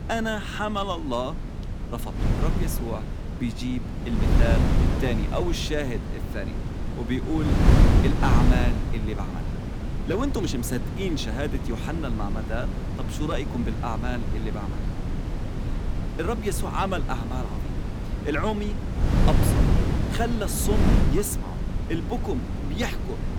انا حمل الله رفضته. الرب يسوع بيجيب المثال الثاني او الشاهد الثاني وبيقول الاعمال اللي بعملها. لو انتم مش مصدقين شهاده يوحنا المعمدان، طب شو رايكم بالاعمال اللي بعملها؟ الرب يسوع عمل اعمال عظيمه. العمي ابصره. خلى الصم يسمعوا البكم بيحكوا